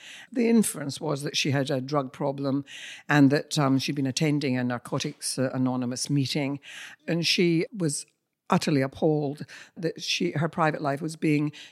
The inference was that she had a drug problem and that um, she'd been attending a narcotics anonymous meeting, and she was utterly appalled that she her private life was being